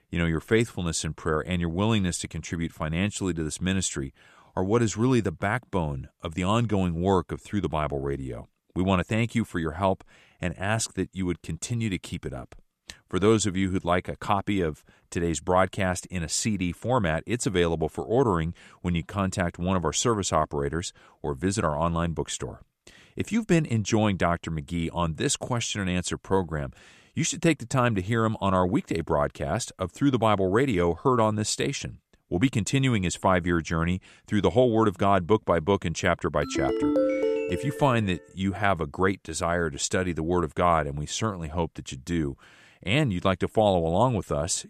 You know, your faithfulness in prayer and your willingness to contribute financially to this ministry are what is really the backbone of the ongoing work of Through the Bible Radio. We want to thank you for your help and ask that you would continue to keep it up. For those of you who'd like a copy of today's broadcast in a CD format, it's available for ordering when you contact one of our service operators or visit our online bookstore. If you've been enjoying Dr. McGee on this question and answer program, you should take the time to hear him on our weekday broadcast of Through the Bible Radio, heard on this station. We'll be continuing his five year journey through the whole Word of God, book by book, and chapter by chapter. If you find that you have a great desire to study the Word of God, and we certainly hope that you do, and you'd like to follow along with us